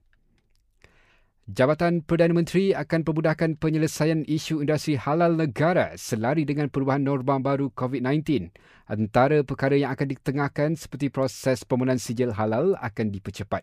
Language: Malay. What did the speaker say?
Jabatan Perdana Menteri akan pemudahkan penyelesaian isu industri halal negara selari dengan perubahan norma baru COVID-19. Antara perkara yang akan ditengahkan seperti proses pemenuhan sijil halal akan